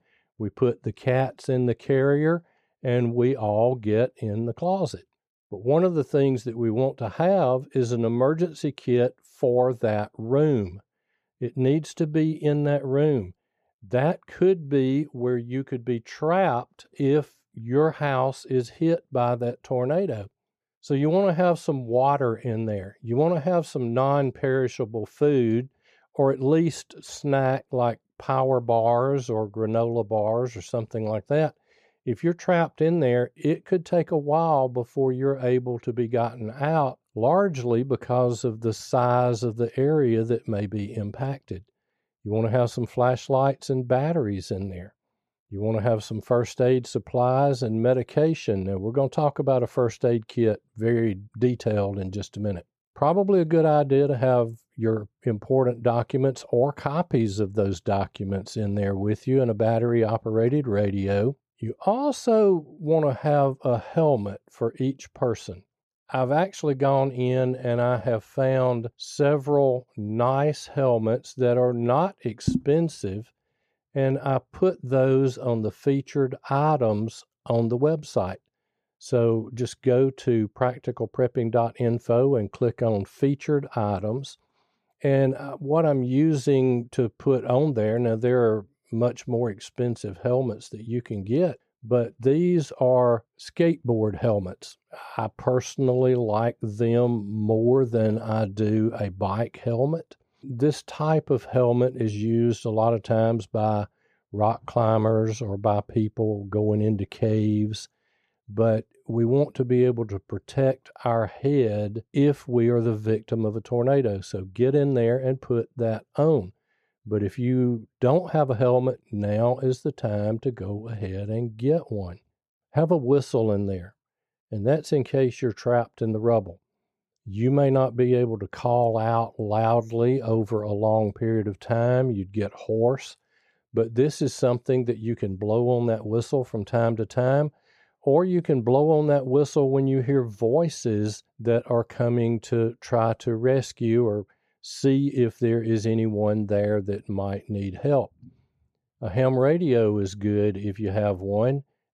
We put the cats in the carrier and we all get in the closet. But one of the things that we want to have is an emergency kit for that room. It needs to be in that room. That could be where you could be trapped if your house is hit by that tornado. So you want to have some water in there. You want to have some non-perishable food or at least snack like power bars or granola bars or something like that. If you're trapped in there, it could take a while before you're able to be gotten out, largely because of the size of the area that may be impacted. You want to have some flashlights and batteries in there. You want to have some first aid supplies and medication. Now, we're going to talk about a first aid kit very detailed in just a minute. Probably a good idea to have your important documents or copies of those documents in there with you in a battery operated radio. You also want to have a helmet for each person. I've actually gone in and I have found several nice helmets that are not expensive, and I put those on the featured items on the website. So just go to practicalprepping.info and click on featured items. And what I'm using to put on there, now there are much more expensive helmets that you can get. But these are skateboard helmets. I personally like them more than I do a bike helmet. This type of helmet is used a lot of times by rock climbers or by people going into caves. But we want to be able to protect our head if we are the victim of a tornado. So get in there and put that on. But if you don't have a helmet, now is the time to go ahead and get one. Have a whistle in there, and that's in case you're trapped in the rubble. You may not be able to call out loudly over a long period of time. You'd get hoarse, but this is something that you can blow on that whistle from time to time, or you can blow on that whistle when you hear voices that are coming to try to rescue or. See if there is anyone there that might need help. A ham radio is good if you have one